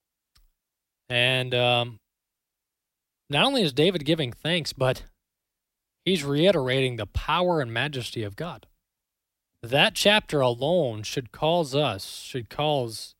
And um, not only is David giving thanks, but he's reiterating the power and majesty of God. That chapter alone should cause us, should cause